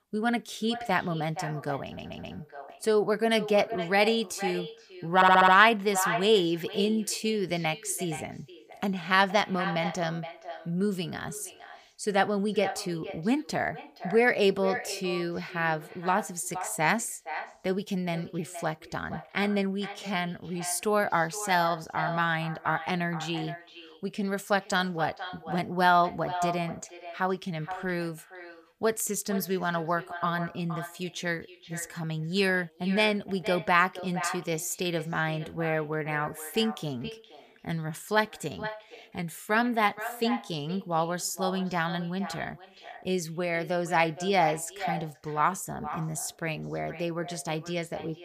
We want to keep that momentum going. So we're going to get ready to. Ride this wave into the next season and have that momentum moving us so that when we get to winter, we're able to have lots of success that we can then reflect on. And then we can restore ourselves, our mind, our energy. We can reflect on what went well, what didn't, how we can improve, what systems we want to work on in the future. This coming year. And then we go back into this state of mind where we're now thinking and reflecting. And from that thinking, while we're slowing down in winter, is where those ideas kind of blossom in the spring, where they were just ideas that we